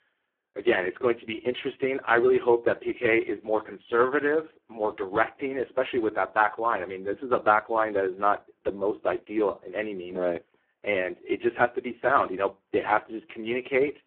again, it's going to be interesting. I really hope that PK is more conservative, more directing, especially with that back line. I mean, this is a back line that is not the most ideal in any means, right. and it just has to be sound. You know, they have to just communicate.